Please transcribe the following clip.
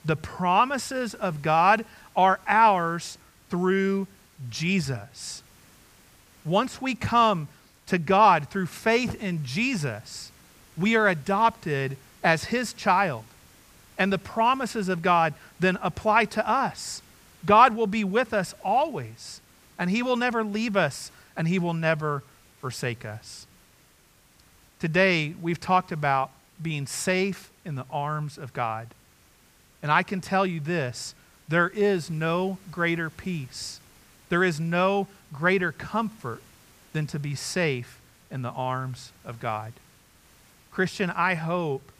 the promises of God are ours through Jesus. Once we come to God through faith in Jesus, we are adopted as his child. And the promises of God then apply to us. God will be with us always, and He will never leave us, and He will never forsake us. Today, we've talked about being safe in the arms of God. And I can tell you this there is no greater peace, there is no greater comfort than to be safe in the arms of God. Christian, I hope